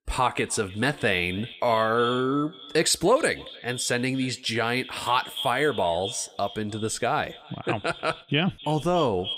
pockets of methane are. Exploding and sending these giant hot fireballs up into the sky. Wow. Yeah. Although,